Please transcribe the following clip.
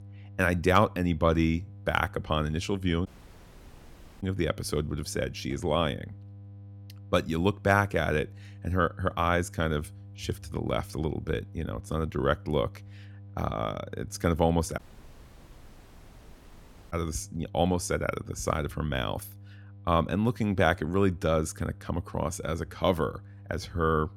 and i doubt anybody back upon initial viewing of the episode would have said she is lying but you look back at it and her her eyes kind of shift to the left a little bit you know it's not a direct look uh, it's kind of almost out of the, almost set out of the side of her mouth um, and looking back it really does kind of come across as a cover as her